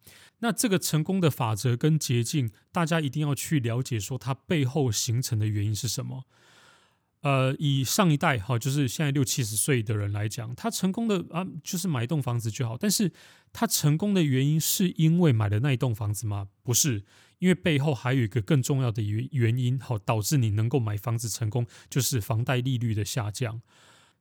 ，那这个成功的法则跟捷径，大家一定要去了解，说它背后形成的原因是什么？呃，以上一代哈，就是现在六七十岁的人来讲，他成功的啊、呃，就是买一栋房子就好，但是他成功的原因是因为买了那一栋房子吗？不是，因为背后还有一个更重要的原原因，好，导致你能够买房子成功，就是房贷利率的下降。